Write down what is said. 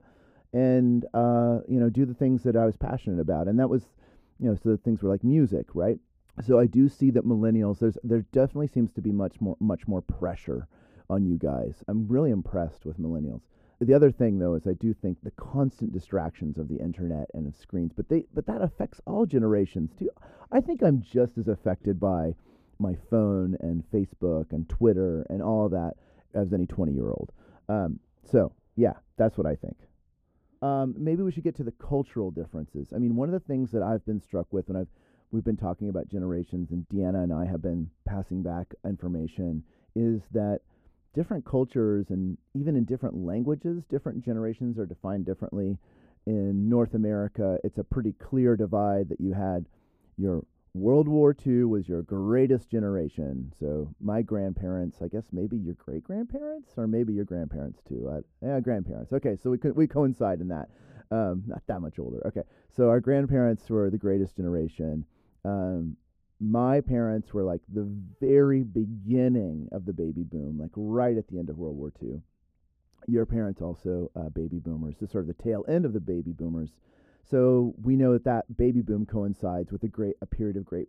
And uh, you know, do the things that I was passionate about, and that was, you know, so the things were like music, right? So I do see that millennials, there's, there definitely seems to be much more, much more pressure on you guys. I'm really impressed with millennials. The other thing, though, is I do think the constant distractions of the internet and of screens, but they, but that affects all generations too. I think I'm just as affected by my phone and Facebook and Twitter and all of that as any 20 year old. Um, so yeah, that's what I think. Um, maybe we should get to the cultural differences i mean one of the things that i've been struck with when i've we've been talking about generations and deanna and i have been passing back information is that different cultures and even in different languages different generations are defined differently in north america it's a pretty clear divide that you had your World War II was your greatest generation. So, my grandparents, I guess maybe your great grandparents or maybe your grandparents too. Uh, yeah, grandparents. Okay. So, we, could, we coincide in that. Um, not that much older. Okay. So, our grandparents were the greatest generation. Um, my parents were like the very beginning of the baby boom, like right at the end of World War II your parents also uh, baby boomers this is sort of the tail end of the baby boomers so we know that that baby boom coincides with a great a period of great